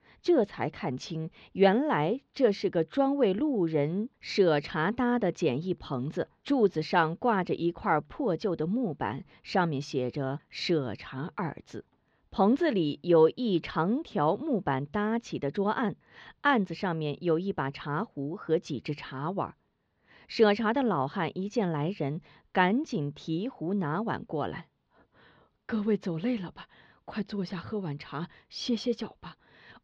，这才看清，原来这是个专为路人设茶搭的简易棚子。柱子上挂着一块破旧的木板，上面写着“设茶”二字。棚子里有一长条木板搭起的桌案，案子上面有一把茶壶和几只茶碗。设茶的老汉一见来人，赶紧提壶拿碗过来。各位走累了吧？快坐下喝碗茶，歇歇脚吧